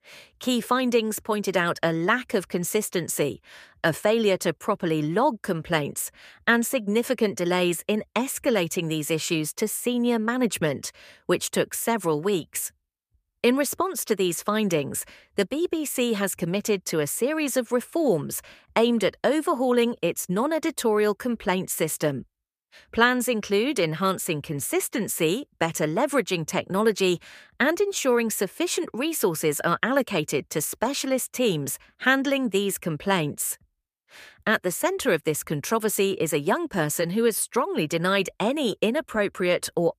Key findings pointed out a lack of consistency, a failure to properly log complaints, and significant delays in escalating these issues to senior management, which took several weeks. In response to these findings, the BBC has committed to a series of reforms aimed at overhauling its non editorial complaint system. Plans include enhancing consistency, better leveraging technology, and ensuring sufficient resources are allocated to specialist teams handling these complaints. At the centre of this controversy is a young person who has strongly denied any inappropriate or